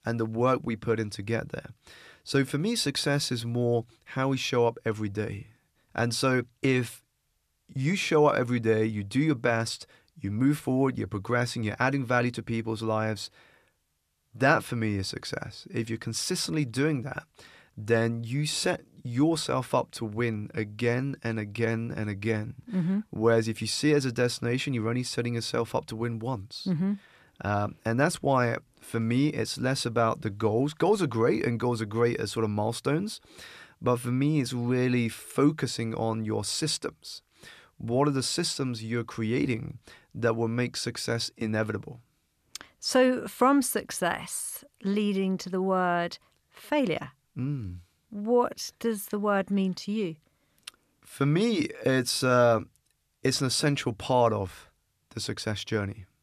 and the work we put in to get there so for me success is more how we show up every day and so if you show up every day you do your best you move forward you're progressing you're adding value to people's lives that for me is success. If you're consistently doing that, then you set yourself up to win again and again and again. Mm-hmm. Whereas if you see it as a destination, you're only setting yourself up to win once. Mm-hmm. Um, and that's why for me, it's less about the goals. Goals are great, and goals are great as sort of milestones. But for me, it's really focusing on your systems. What are the systems you're creating that will make success inevitable? So, from success leading to the word failure, mm. what does the word mean to you? For me, it's uh, it's an essential part of the success journey.